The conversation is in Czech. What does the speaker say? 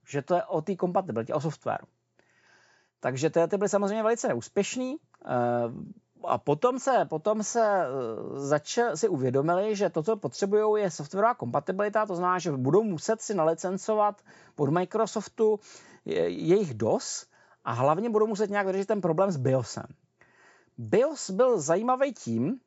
Že to je o té kompatibilitě, o softwaru. Takže ty byly samozřejmě velice úspěšný. a potom se, potom se začali, si uvědomili, že to, co potřebují, je softwarová kompatibilita. To znamená, že budou muset si nalicencovat pod Microsoftu jejich DOS a hlavně budou muset nějak vyřešit ten problém s BIOSem. BIOS byl zajímavý tím,